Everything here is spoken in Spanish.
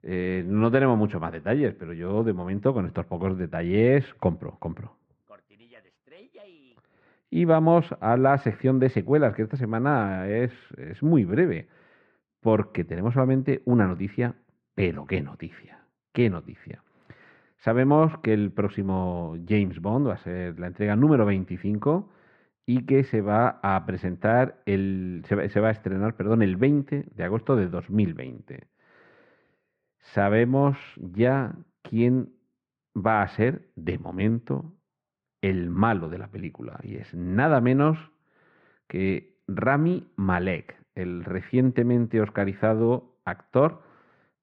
eh, no tenemos mucho más detalles pero yo de momento con estos pocos detalles compro compro y vamos a la sección de secuelas que esta semana es, es muy breve porque tenemos solamente una noticia pero qué noticia qué noticia sabemos que el próximo james bond va a ser la entrega número 25 y que se va a presentar el se, se va a estrenar perdón el 20 de agosto de 2020 sabemos ya quién va a ser de momento el malo de la película y es nada menos que Rami Malek el recientemente oscarizado actor